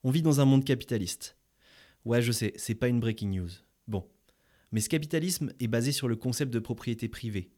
On vit dans un monde capitaliste. Ouais, je sais, c'est pas une breaking news. Bon. Mais ce capitalisme est basé sur le concept de propriété privée,